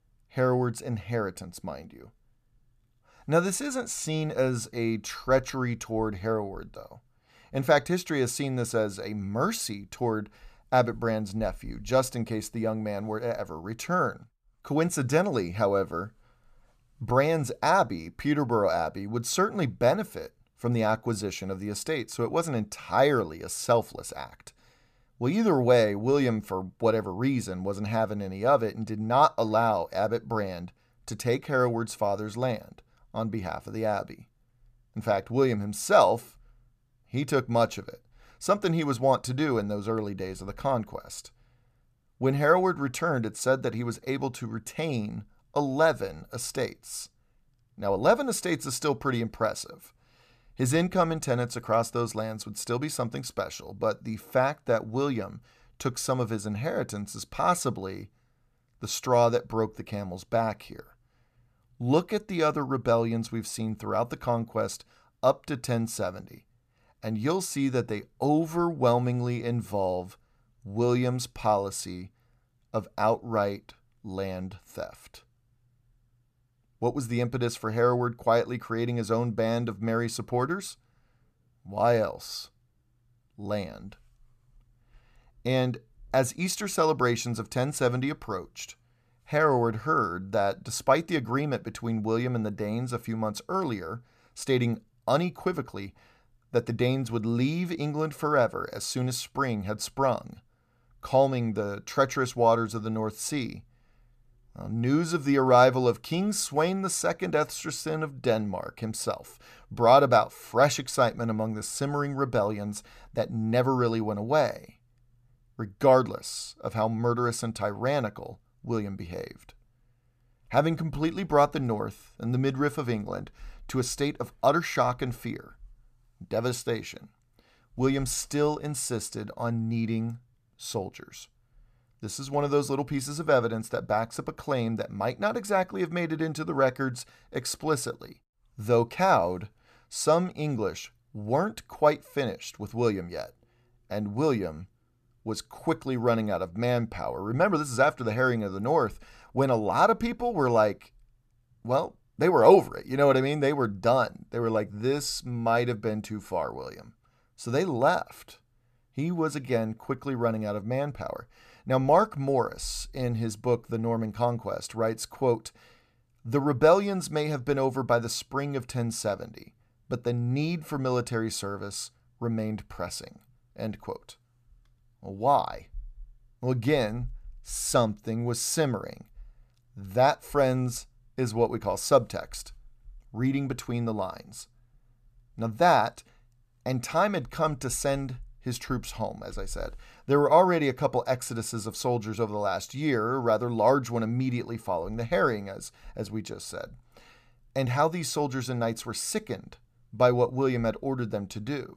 Hereward's inheritance, mind you. Now, this isn't seen as a treachery toward Hereward, though. In fact, history has seen this as a mercy toward Abbot Brand's nephew, just in case the young man were to ever return. Coincidentally, however, Brand's abbey, Peterborough Abbey, would certainly benefit from the acquisition of the estate, so it wasn't entirely a selfless act. Well, either way, William, for whatever reason, wasn't having any of it and did not allow Abbot Brand to take Hereward's father's land on behalf of the abbey. In fact, William himself, he took much of it, something he was wont to do in those early days of the conquest. When Hereward returned, it said that he was able to retain eleven estates. Now, eleven estates is still pretty impressive. His income and tenants across those lands would still be something special, but the fact that William took some of his inheritance is possibly the straw that broke the camel's back here. Look at the other rebellions we've seen throughout the conquest up to 1070. And you'll see that they overwhelmingly involve William's policy of outright land theft. What was the impetus for Harroward quietly creating his own band of merry supporters? Why else? Land. And as Easter celebrations of 1070 approached, Harroward heard that, despite the agreement between William and the Danes a few months earlier, stating unequivocally. That the Danes would leave England forever as soon as spring had sprung, calming the treacherous waters of the North Sea. News of the arrival of King Swain II Estresen of Denmark himself brought about fresh excitement among the simmering rebellions that never really went away, regardless of how murderous and tyrannical William behaved. Having completely brought the North and the midriff of England to a state of utter shock and fear, Devastation, William still insisted on needing soldiers. This is one of those little pieces of evidence that backs up a claim that might not exactly have made it into the records explicitly. Though cowed, some English weren't quite finished with William yet. And William was quickly running out of manpower. Remember, this is after the herring of the North, when a lot of people were like, well, they were over it you know what i mean they were done they were like this might have been too far william so they left he was again quickly running out of manpower now mark morris in his book the norman conquest writes quote the rebellions may have been over by the spring of 1070 but the need for military service remained pressing end quote well, why well again something was simmering that friends is what we call subtext, reading between the lines. Now that, and time had come to send his troops home, as I said. There were already a couple exoduses of soldiers over the last year, a rather large one immediately following the harrying, as, as we just said. And how these soldiers and knights were sickened by what William had ordered them to do.